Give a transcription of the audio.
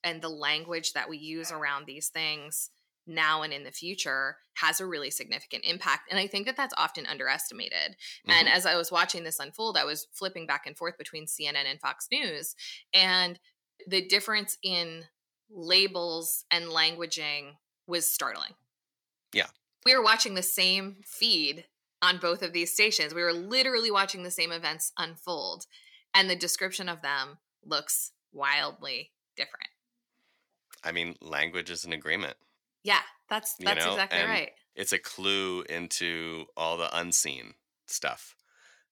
and the language that we use around these things now and in the future has a really significant impact. And I think that that's often underestimated. Mm-hmm. And as I was watching this unfold, I was flipping back and forth between CNN and Fox News, and the difference in labels and languaging was startling. Yeah. We were watching the same feed on both of these stations. We were literally watching the same events unfold, and the description of them looks wildly different. I mean, language is an agreement. Yeah, that's that's you know? exactly and right. It's a clue into all the unseen stuff,